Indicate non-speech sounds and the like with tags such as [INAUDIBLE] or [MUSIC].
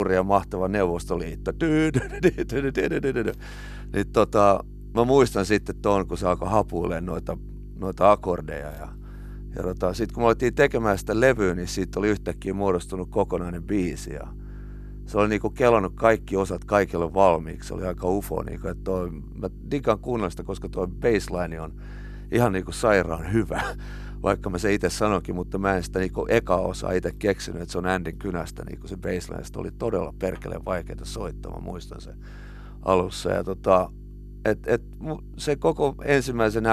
ja mahtava neuvostoliitta. Niin tota, mä muistan sitten tuon, kun se alkoi hapuilemaan noita, noita akordeja ja Tota, sitten kun me olettiin tekemään sitä levyä, niin siitä oli yhtäkkiä muodostunut kokonainen biisi. Ja se oli niinku kaikki osat kaikille valmiiksi. Se oli aika ufo. Niinku, että mä digan koska tuo baseline on ihan niinku sairaan hyvä. [LAUGHS] Vaikka mä se itse sanonkin, mutta mä en sitä niinku eka osa itse keksinyt, että se on Andin kynästä. Niinku se baseline se oli todella perkeleen vaikeaa soittaa. muistan sen alussa. Ja tota, et, et, se koko ensimmäisen